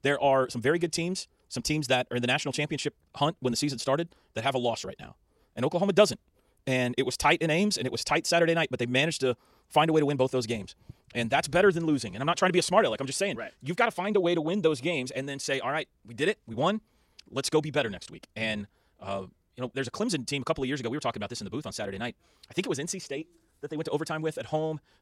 There are some very good teams, some teams that are in the national championship hunt when the season started that have a loss right now. and Oklahoma doesn't and it was tight in Ames and it was tight Saturday night, but they managed to find a way to win both those games. And that's better than losing. And I'm not trying to be a smart aleck. I'm just saying, right. you've got to find a way to win those games and then say, all right, we did it. We won. Let's go be better next week. And, uh, you know, there's a Clemson team a couple of years ago. We were talking about this in the booth on Saturday night. I think it was NC State that they went to overtime with at home.